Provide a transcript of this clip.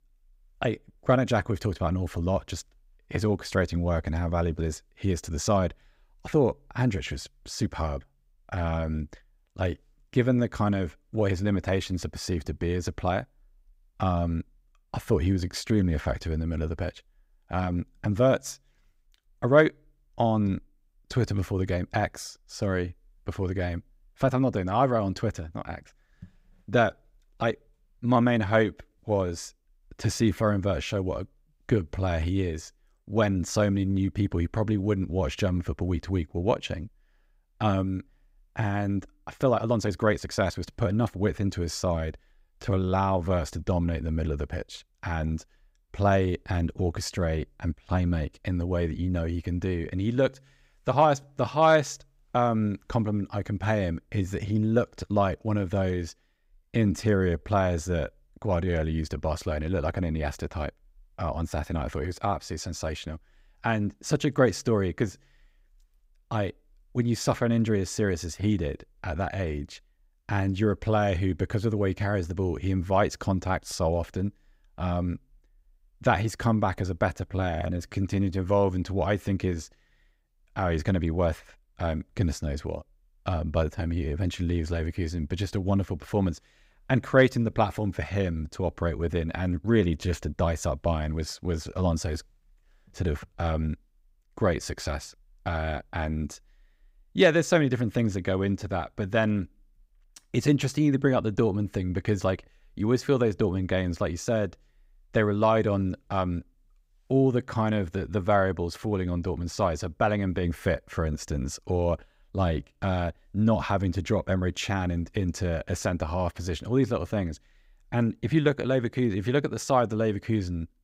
Granite Jack, we've talked about an awful lot, just his orchestrating work and how valuable he is to the side. I thought Andrich was superb. Um, like, Given the kind of what his limitations are perceived to be as a player, um, I thought he was extremely effective in the middle of the pitch. Um, and Verts, I wrote on Twitter before the game. X, sorry, before the game. In fact, I'm not doing that. I wrote on Twitter, not X, that I, my main hope was to see Florian Verts show what a good player he is when so many new people, he probably wouldn't watch German football week to week, were watching, um, and. I feel like Alonso's great success was to put enough width into his side to allow Verse to dominate the middle of the pitch and play and orchestrate and play make in the way that you know he can do. And he looked the highest. The highest um, compliment I can pay him is that he looked like one of those interior players that Guardiola used at Barcelona. It looked like an Iniesta type uh, on Saturday night. I thought he was absolutely sensational and such a great story because I. When you suffer an injury as serious as he did at that age, and you're a player who, because of the way he carries the ball, he invites contact so often um, that he's come back as a better player and has continued to evolve into what I think is how uh, he's going to be worth um, goodness knows what um, by the time he eventually leaves Leverkusen. But just a wonderful performance and creating the platform for him to operate within and really just a dice up Bayern was was Alonso's sort of um, great success uh, and. Yeah, there's so many different things that go into that. But then, it's interesting you bring up the Dortmund thing because, like, you always feel those Dortmund games. Like you said, they relied on um, all the kind of the, the variables falling on Dortmund's side. So Bellingham being fit, for instance, or like uh, not having to drop Emery Chan in, into a centre half position. All these little things. And if you look at Leverkusen, if you look at the side that Leverkusen